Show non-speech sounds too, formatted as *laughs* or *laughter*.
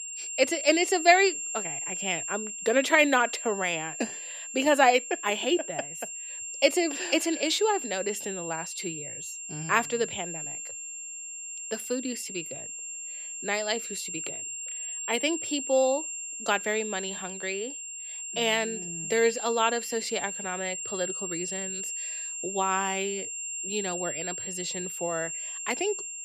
it's a, and it's a very okay. I can't. I'm gonna try not to rant because I I hate this. *laughs* it's a it's an issue I've noticed in the last two years mm-hmm. after the pandemic. The food used to be good. Nightlife used to be good. I think people got very money hungry and there's a lot of socioeconomic political reasons why you know we're in a position for I think